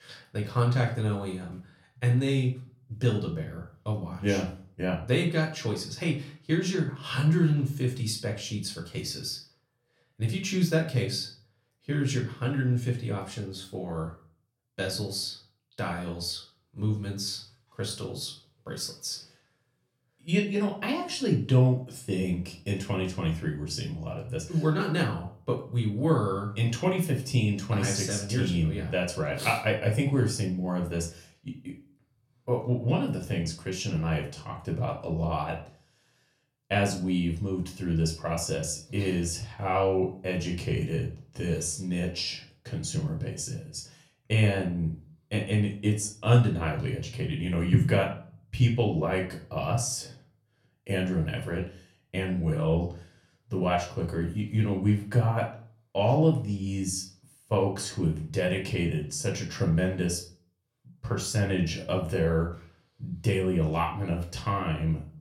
They contact an OEM and they build a bear a watch. Yeah, yeah. They've got choices. Hey, here's your hundred and fifty spec sheets for cases, and if you choose that case. Here's your 150 options for bezels, dials, movements, crystals, bracelets. You, you know, I actually don't think in 2023 we're seeing a lot of this. We're not now, but we were in 2015, 2016, five, seven years ago, yeah. That's right. I I think we're seeing more of this. One of the things Christian and I have talked about a lot as we've moved through this process is how educated this niche consumer base is and, and it's undeniably educated you know you've got people like us andrew and everett and will the watch clicker you, you know we've got all of these folks who have dedicated such a tremendous percentage of their daily allotment of time